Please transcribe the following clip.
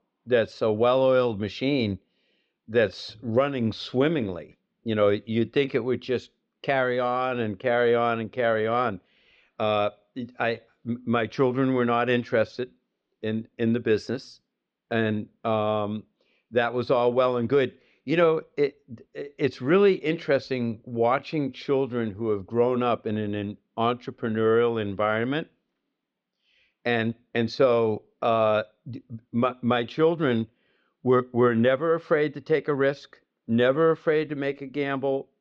that's a well-oiled machine that's running swimmingly? You know, you'd think it would just. Carry on and carry on and carry on. Uh, I, m- my children were not interested in, in the business, and um, that was all well and good. You know, it, it's really interesting watching children who have grown up in an entrepreneurial environment. And, and so uh, my, my children were, were never afraid to take a risk, never afraid to make a gamble